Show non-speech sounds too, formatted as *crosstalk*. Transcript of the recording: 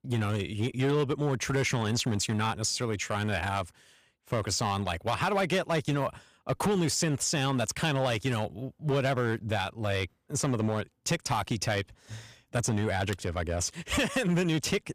you know, you're a little bit more traditional instruments. You're not necessarily trying to have focus on like, well, how do I get like, you know. A cool new synth sound that's kind of like you know whatever that like some of the more tick-tocky type that's a new adjective i guess *laughs* and the new